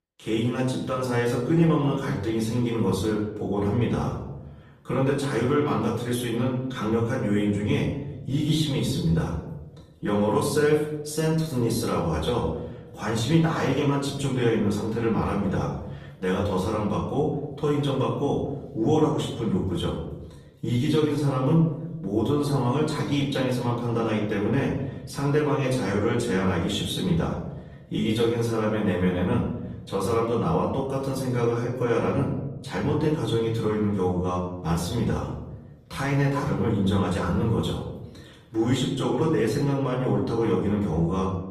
개인이나 집단 사이에서 끊임없는 갈등이 생기는 것을 보곤 합니다. 그런데 자유를 망가뜨릴 수 있는 강력한 요인 중에 이기심이 있습니다. 영어로 self-centeredness라고 하죠. 관심이 나에게만 집중되어 있는 상태를 말합니다. 내가 더 사랑받고, 더 인정받고, 우월하고 싶은 욕구죠. 이기적인 사람은 모든 상황을 자기 입장에서만 판단하기 때문에 상대방의 자유를 제한하기 쉽습니다. 이기적인 사람의 내면에는 저 사람도 나와 똑같은 생각을 할 거야 라는 잘못된 가정이 들어있는 경우가 많습니다. 타인의 다름을 인정하지 않는 거죠. 무의식적으로 내 생각만이 옳다고 여기는 경우가